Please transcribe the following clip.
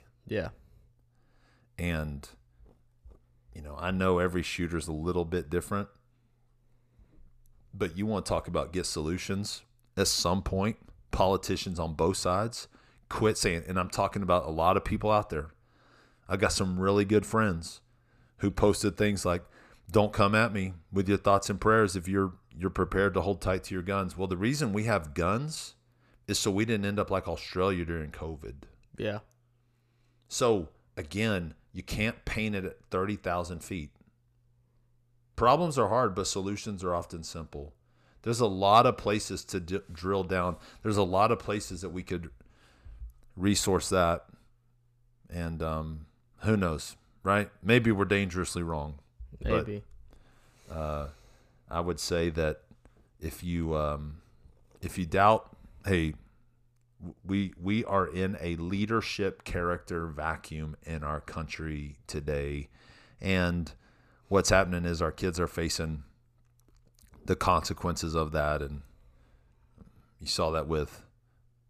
yeah and you know i know every shooter is a little bit different but you want to talk about get solutions at some point? Politicians on both sides quit saying, and I'm talking about a lot of people out there. I got some really good friends who posted things like, "Don't come at me with your thoughts and prayers if you're you're prepared to hold tight to your guns." Well, the reason we have guns is so we didn't end up like Australia during COVID. Yeah. So again, you can't paint it at thirty thousand feet problems are hard but solutions are often simple. There's a lot of places to d- drill down. There's a lot of places that we could resource that. And um who knows, right? Maybe we're dangerously wrong. Maybe. But, uh I would say that if you um if you doubt, hey, we we are in a leadership character vacuum in our country today and what's happening is our kids are facing the consequences of that and you saw that with